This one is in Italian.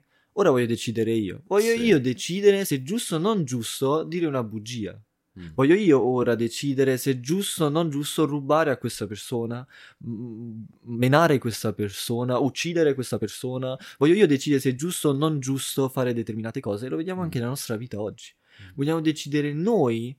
Ora voglio decidere io, voglio sì. io decidere se è giusto o non giusto dire una bugia, mm. voglio io ora decidere se è giusto o non giusto rubare a questa persona, menare questa persona, uccidere questa persona, voglio io decidere se è giusto o non giusto fare determinate cose, lo vediamo mm. anche nella nostra vita oggi, mm. vogliamo decidere noi,